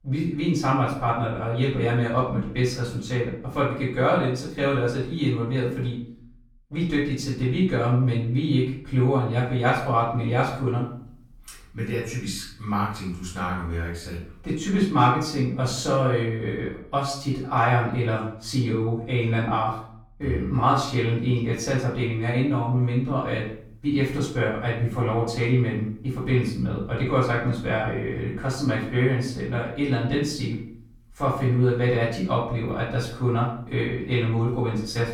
Vi, vi er en samarbejdspartner, der hjælper jer med at opnå de bedste resultater. Og for at vi kan gøre det, så kræver det også, at I er involveret, fordi vi er dygtige til det, vi gør, men vi er ikke klogere end jer på jeres forretning og jeres kunder. Men det er typisk marketing, du snakker med, og ikke salg? Det er typisk marketing, og så øh, også tit ejeren eller CEO af en eller anden art. Mm. Øh, meget sjældent egentlig, at salgsafdelingen er enormt mindre, at vi efterspørger, at vi får lov at tale med dem i forbindelse med. Og det kunne sagtens være øh, customer experience eller et eller andet den stil for at finde ud af, hvad det er, de oplever, at deres kunder øh, eller målgruppe interesserer